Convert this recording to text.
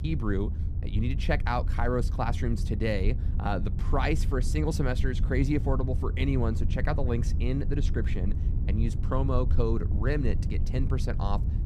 You need to check out Kairos Classrooms today. Uh, the price for a single semester is crazy affordable for anyone. So check out the links in the description and use promo code Remnant to get ten percent off